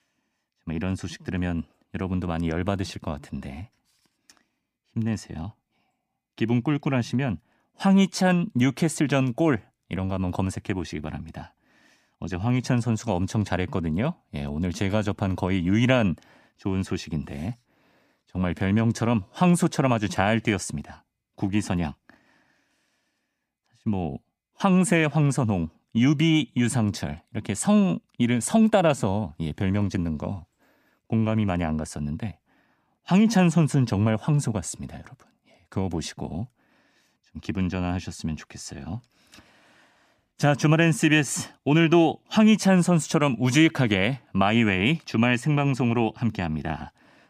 뭐 이런 소식 들으면 여러분도 많이 열 받으실 것 같은데 힘내세요. 기분 꿀꿀하시면 황희찬 뉴캐슬전골 이런 거 한번 검색해 보시기 바랍니다. 어제 황희찬 선수가 엄청 잘했거든요. 예, 오늘 제가 접한 거의 유일한 좋은 소식인데 정말 별명처럼 황소처럼 아주 잘 뛰었습니다. 구기선양. 사실 뭐 황새 황선홍 유비 유상철 이렇게 성, 성 따라서 예, 별명 짓는 거 공감이 많이 안 갔었는데 황희찬 선수는 정말 황소 같습니다, 여러분. 예, 그거 보시고 좀 기분 전환하셨으면 좋겠어요. 자, 주말엔 CBS 오늘도 황희찬 선수처럼 우직하게 마이웨이 주말 생방송으로 함께합니다.